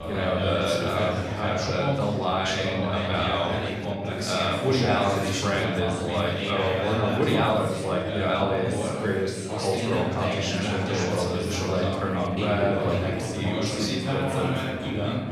you know the um uh, the the line about. Uh, Woody Allen's friend is like, oh, or no, Woody Allen is like, you know, LA's greatest cultural contribution to the world is the right turn on red. Like, we see we see these bits of